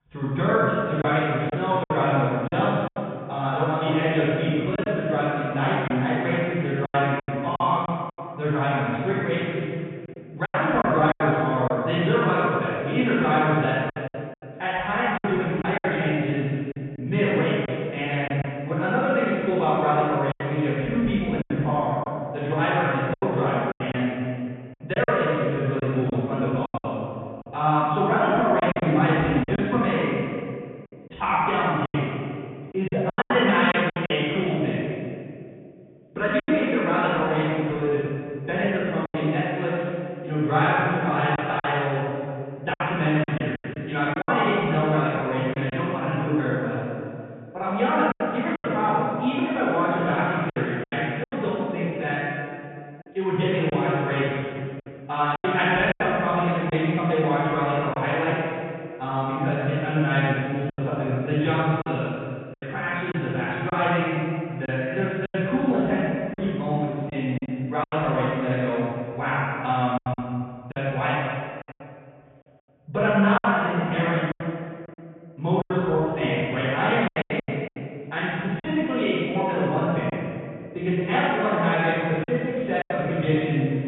through dirt. They're driving through snow. They're driving over jumps. Uh, they're on the edge of steep cliffs. They're driving at night in night races. They're driving through fog. They're driving on street races. Rally car drivers are, they deserve a lot of respect. I mean, these are drivers that at times are doing tire changes mid race. And what, another thing that's cool about rally car racing is you have two people in the car the driver and the co driver. And their relationship is really cool and fun to follow um, so rally car racing in my opinion just from a top-down view is undeniably a cool thing but i do think that rally car racing could benefit from a netflix you know drive to survive style documentary series you know i want to get to know rally car racing and i don't know how to do it very well but i'll be honest here's the problem even if i watch a docu-series i still don't think that it would get me to watch races uh, you know, at best, I'm probably gonna maybe someday watch rally car highlights uh, because it's undeniably cool—the stuff that goes, the jumps, the the crashes, the fast driving. The there's there's cool, intense, brief moments in rally car racing that I go, "Wow, um, that's wild." But I'm not an inherent motorsport fan, right? I am a, I'm specifically a Formula One fan because F1 has a specific set of conditions